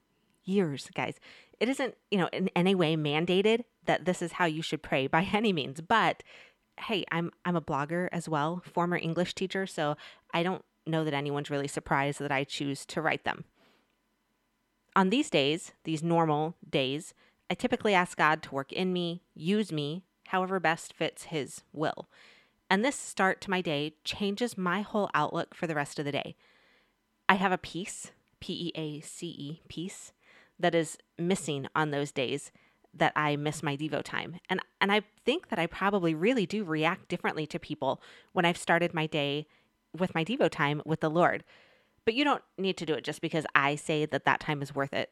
years guys it isn't you know in any way mandated that this is how you should pray by any means but hey i'm i'm a blogger as well former english teacher so i don't know that anyone's really surprised that i choose to write them on these days these normal days i typically ask god to work in me use me however best fits his will and this start to my day changes my whole outlook for the rest of the day i have a piece p-e-a-c-e piece peace, that is missing on those days that i miss my devo time and, and i think that i probably really do react differently to people when i've started my day with my devo time with the lord but you don't need to do it just because i say that that time is worth it